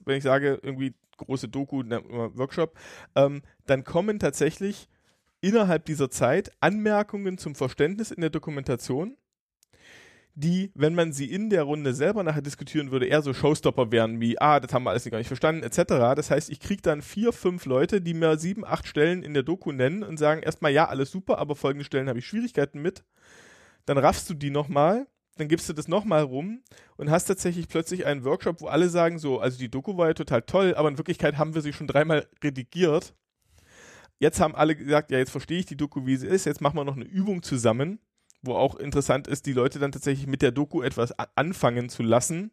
wenn ich sage, irgendwie große Doku-Workshop, ähm, dann kommen tatsächlich innerhalb dieser Zeit Anmerkungen zum Verständnis in der Dokumentation, die, wenn man sie in der Runde selber nachher diskutieren würde, eher so Showstopper wären wie, ah, das haben wir alles nicht, gar nicht verstanden, etc. Das heißt, ich kriege dann vier, fünf Leute, die mir sieben, acht Stellen in der Doku nennen und sagen, erstmal ja, alles super, aber folgende Stellen habe ich Schwierigkeiten mit. Dann raffst du die nochmal. Dann gibst du das nochmal rum und hast tatsächlich plötzlich einen Workshop, wo alle sagen: So, also die Doku war ja total toll, aber in Wirklichkeit haben wir sie schon dreimal redigiert. Jetzt haben alle gesagt: Ja, jetzt verstehe ich die Doku, wie sie ist. Jetzt machen wir noch eine Übung zusammen, wo auch interessant ist, die Leute dann tatsächlich mit der Doku etwas a- anfangen zu lassen.